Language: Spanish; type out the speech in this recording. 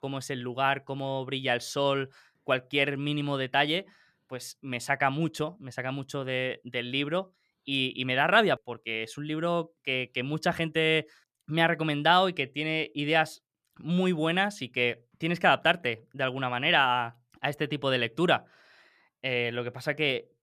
es el lugar, cómo brilla el sol, cualquier mínimo detalle, pues me saca mucho, me saca mucho de, del libro y, y me da rabia porque es un libro que, que mucha gente me ha recomendado y que tiene ideas muy buenas y que tienes que adaptarte de alguna manera a, a este tipo de lectura. Eh, lo que pasa es que,